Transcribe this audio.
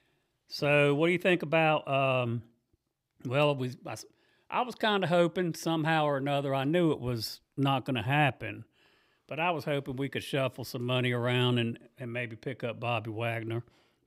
So what do you think about um well we, I, I was kinda hoping somehow or another I knew it was not gonna happen, but I was hoping we could shuffle some money around and, and maybe pick up Bobby Wagner.